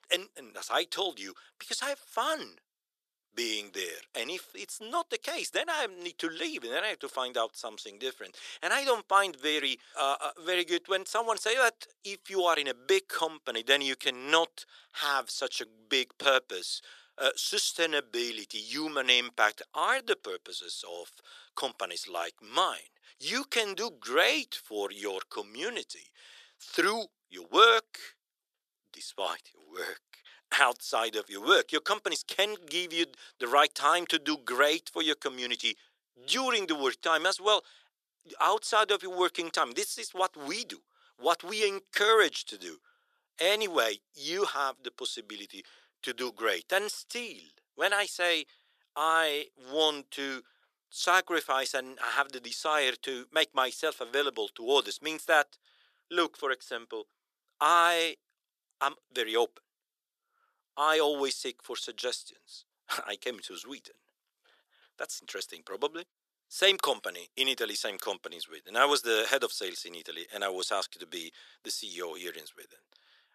and, and as I told you, because I have fun. Being there, and if it's not the case, then I need to leave, and then I have to find out something different. And I don't find very, uh, uh, very good when someone say that if you are in a big company, then you cannot have such a big purpose, uh, sustainability, human impact are the purposes of companies like mine. You can do great for your community through your work, despite your work. Outside of your work, your companies can give you the right time to do great for your community during the work time as well. Outside of your working time, this is what we do, what we encourage to do. Anyway, you have the possibility to do great. And still, when I say I want to sacrifice and I have the desire to make myself available to others, means that, look, for example, I am very open. I always seek for suggestions. I came to Sweden. That's interesting, probably. Same company in Italy, same company Sweden. I was the head of sales in Italy and I was asked to be the CEO here in Sweden.